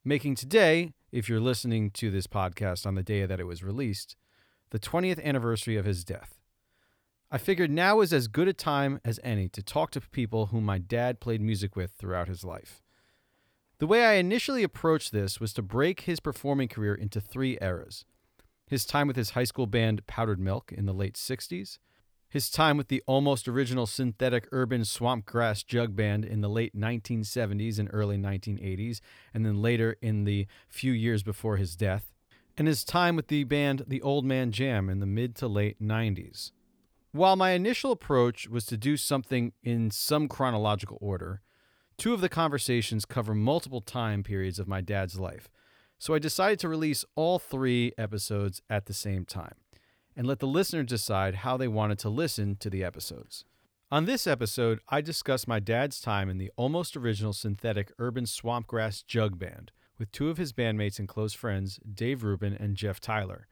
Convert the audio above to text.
making today, if you're listening to this podcast on the day that it was released, the 20th anniversary of his death. I figured now is as good a time as any to talk to people whom my dad played music with throughout his life. The way I initially approached this was to break his performing career into 3 eras. His time with his high school band Powdered Milk in the late 60s, his time with the almost original Synthetic Urban Swampgrass Jug Band in the late 1970s and early 1980s, and then later in the few years before his death, and his time with the band The Old Man Jam in the mid to late 90s. While my initial approach was to do something in some chronological order, Two of the conversations cover multiple time periods of my dad's life, so I decided to release all three episodes at the same time and let the listener decide how they wanted to listen to the episodes. On this episode, I discuss my dad's time in the almost original synthetic urban swampgrass jug band with two of his bandmates and close friends, Dave Rubin and Jeff Tyler.